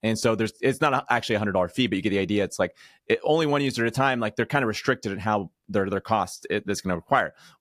and so there's it's not actually a hundred dollar fee but you get the idea it's like it, only one user at a time like they're kind of restricted in how their their cost is going to require